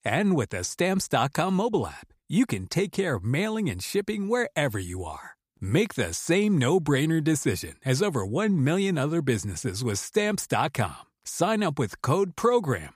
And with the Stamps.com mobile app, you can take care of mailing and shipping wherever you are. Make the same no brainer decision as over 1 million other businesses with Stamps.com. Sign up with Code Program